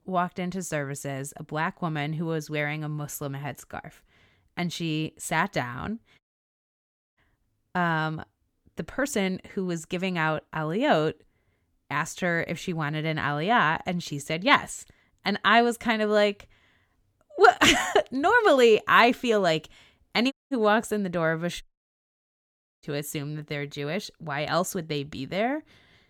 walked into services, a black woman who was wearing a Muslim headscarf, and she sat down, um, the person who was giving out aliyot asked her if she wanted an aliyah and she said yes. And I was kind of like, what? Normally, I feel like anyone who walks in the door of a shul, to assume that they're Jewish. Why else would they be there?